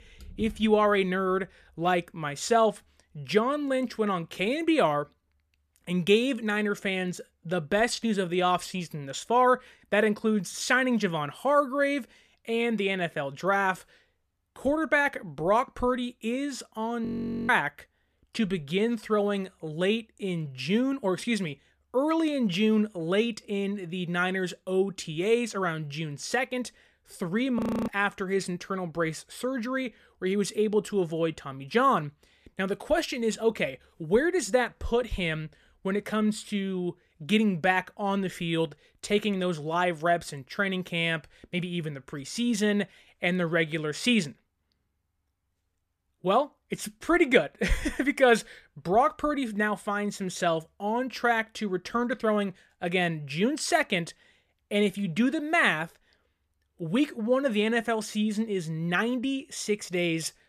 If you are a nerd like myself, John Lynch went on KNBR and gave Niner fans the best news of the offseason thus far. That includes signing Javon Hargrave and the NFL draft. Quarterback Brock Purdy is on track to begin throwing late in June, or excuse me, early in June, late in the Niners OTAs around June 2nd. 3 months after his internal brace surgery where he was able to avoid Tommy John now the question is okay where does that put him when it comes to getting back on the field taking those live reps in training camp maybe even the preseason and the regular season well it's pretty good because Brock Purdy now finds himself on track to return to throwing again June 2nd and if you do the math Week one of the NFL season is 96 days